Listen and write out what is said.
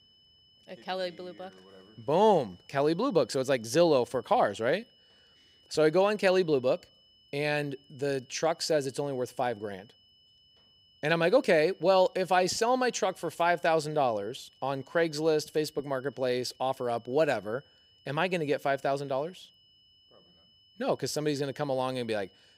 A Kelly Blue Book. Boom, Kelly Blue Book. So it's like Zillow for cars, right? So I go on Kelly Blue Book and the truck says it's only worth five grand. And I'm like, "Okay, well, if I sell my truck for $5,000 on Craigslist, Facebook Marketplace, offer up whatever, am I going to get $5,000?" Probably not. No, cuz somebody's going to come along and be like,